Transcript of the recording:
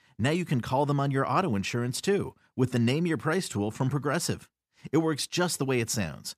Now you can call them on your auto insurance too with the Name Your Price tool from Progressive. It works just the way it sounds.